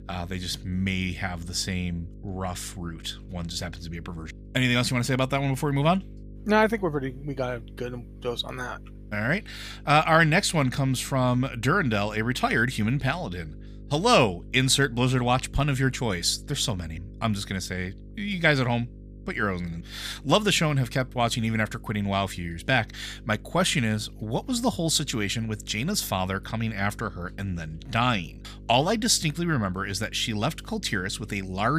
uh, they just may have the same rough route one just happens to be a perversion anything else you want to say about that one before we move on no i think we're pretty we got a good dose on that all right uh, our next one comes from durandal a retired human paladin hello insert blizzard watch pun of your choice there's so many i'm just gonna say you guys at home Put your own in. Love the show and have kept watching even after quitting WoW a few years back. My question is what was the whole situation with Jaina's father coming after her and then dying? All I distinctly remember is that she left Coltira with a